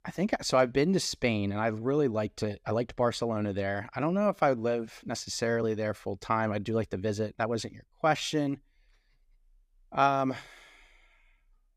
I think so I've been to Spain and I've really liked it. I liked Barcelona there. I don't know if I would live necessarily there full time. I do like to visit. That wasn't your question. Um